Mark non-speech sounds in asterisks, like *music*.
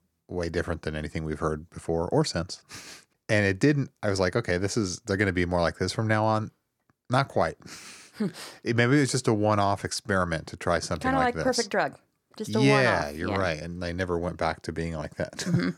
way different than anything we've heard before or since. And it didn't I was like, Okay, this is they're gonna be more like this from now on. Not quite. *laughs* it, maybe it was just a one off experiment to try something. Kinda like, like this. perfect drug. Just a one off. Yeah, you're yeah. right. And they never went back to being like that. *laughs* *laughs*